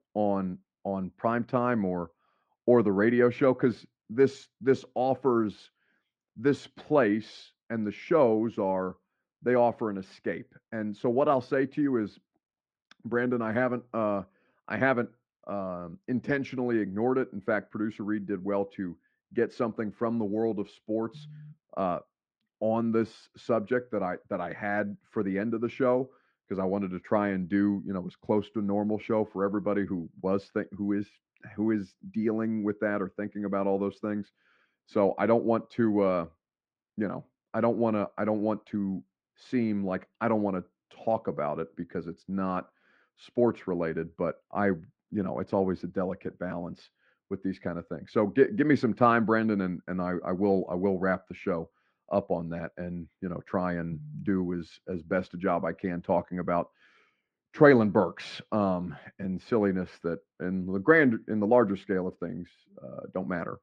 on on Primetime or or the radio show, because this this offers this place and the shows are. They offer an escape. And so what I'll say to you is, Brandon, I haven't uh, I haven't uh, intentionally ignored it. In fact, producer Reed did well to get something from the world of sports uh, on this subject that I that I had for the end of the show, because I wanted to try and do, you know, it was close to normal show for everybody who was think who is who is dealing with that or thinking about all those things. So I don't want to uh, you know, I don't wanna I don't want to seem like I don't want to talk about it because it's not sports related but I you know it's always a delicate balance with these kind of things so get, give me some time brandon and, and I, I will I will wrap the show up on that and you know try and do as as best a job I can talking about trailing burks um and silliness that and the grand in the larger scale of things uh don't matter